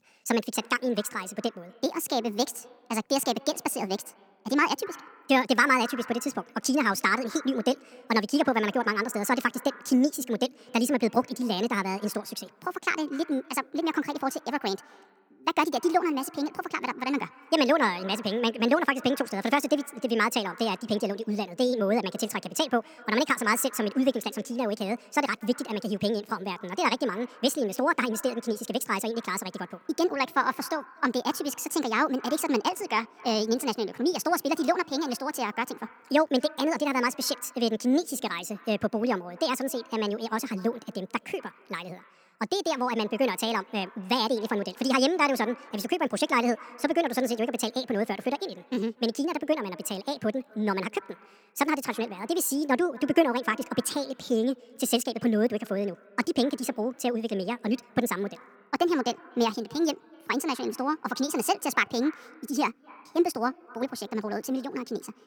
som man fik sat gang i en vækstrejse på den måde. Det at skabe vækst, altså det at skabe gældsbaseret vækst, er det meget atypisk? Det var, meget atypisk på det tidspunkt, og Kina har jo startet en helt ny model, og når vi kigger på, hvad man har gjort mange andre steder, så er det faktisk den kinesiske model, der ligesom er blevet brugt i de lande, der har været en stor succes. Prøv at forklare det lidt, altså lidt mere konkret i forhold til Evergrande. Hvad gør de der? De låner en masse penge. Prøv at forklare, der, hvordan man gør. Jamen, man låner en masse penge. Man, man låner faktisk penge to steder. For det første, det vi, det vi meget taler om, det er, at de penge, de har lånt i udlandet, det er en måde, at man kan tiltrække kapital på. Og når man ikke har så meget selv som et udviklingsland, som Kina jo ikke havde, så er det ret vigtigt, at man kan hive penge ind fra omverdenen. Og det der er der rigtig mange vestlige investorer, der har investeret den kinesiske vækstrejse og egentlig klaret sig rigtig godt på. Igen, Ulrik, for at forstå, om det er atypisk, så tænker jeg jo, men er det ikke sådan, man altid gør? i den internationale økonomi, at store spillere, de låner penge af investorer til at gøre ting for. Jo, men det andet, og det der har været meget specielt ved den kinesiske rejse på boligområdet, det er sådan set, at man jo også har lånt af dem, der køber lejligheder. Og det er der, hvor man begynder at tale om, hvad er det egentlig for en model? Fordi herhjemme, der er det jo sådan, at hvis du køber en projektlejlighed, så begynder du sådan set jo ikke at betale af på noget, før du flytter ind i den. Mm-hmm. Men i Kina, der begynder man at betale af på den, når man har købt den. Sådan har det traditionelt været. det vil sige, når du, du begynder rent faktisk at betale penge til selskabet på noget, du ikke har fået endnu. Og de penge kan de så bruge til at udvikle mere og nyt på den samme model. Og den her model med at hente penge hjem fra internationale investorer og få kineserne selv til at sparke penge i de her kæmpe store boligprojekter, man ruller ud til millioner af kineser.